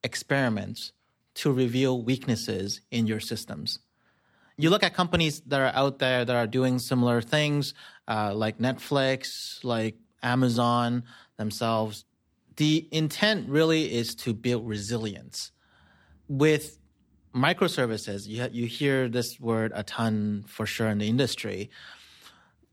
experiments to reveal weaknesses in your systems. You look at companies that are out there that are doing similar things, uh, like Netflix, like Amazon themselves. The intent really is to build resilience with microservices. You you hear this word a ton for sure in the industry.